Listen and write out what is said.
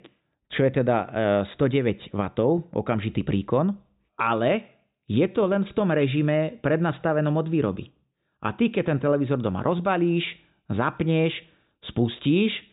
čo je teda 109 W, okamžitý príkon, ale je to len v tom režime prednastavenom od výroby. A ty, keď ten televízor doma rozbalíš, zapneš, spustíš